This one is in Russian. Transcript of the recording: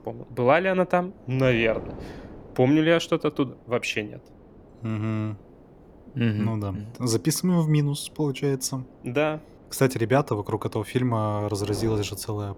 Была ли она там? Наверное. Помню ли я что-то оттуда? Вообще нет. Uh-huh. Ну да. Uh-huh. Записываем его в минус, получается. Да. Кстати, ребята, вокруг этого фильма разразилась же целая